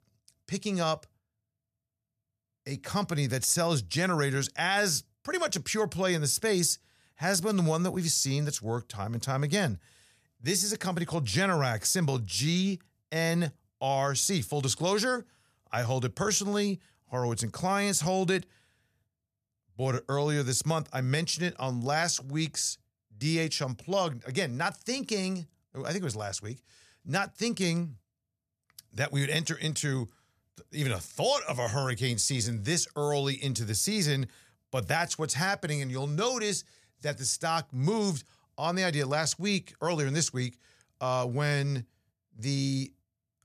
picking up a company that sells generators as pretty much a pure play in the space has been the one that we've seen that's worked time and time again this is a company called Generac symbol G N R C. Full disclosure, I hold it personally, Horowitz and clients hold it. Bought it earlier this month. I mentioned it on last week's DH unplugged. Again, not thinking, I think it was last week, not thinking that we would enter into even a thought of a hurricane season this early into the season, but that's what's happening and you'll notice that the stock moved on the idea last week earlier in this week uh, when the